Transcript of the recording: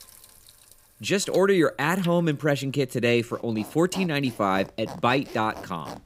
Just order your at home impression kit today for only $14.95 at bite.com.